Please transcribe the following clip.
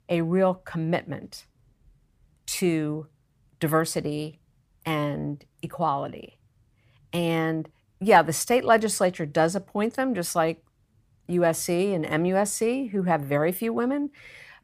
a real commitment to diversity and equality and yeah the state legislature does appoint them just like usc and musc who have very few women